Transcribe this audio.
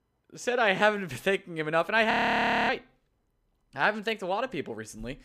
said I haven't been thanking him enough, and I haven't. right. I haven't thanked a lot of people recently,